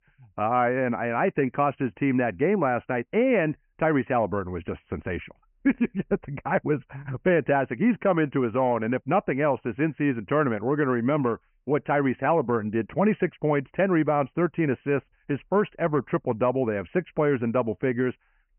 uh, and i think cost his team that game last night and tyrese halliburton was just sensational the guy was fantastic he's come into his own and if nothing else this in-season tournament we're going to remember what tyrese halliburton did 26 points 10 rebounds 13 assists his first ever triple-double they have six players in double figures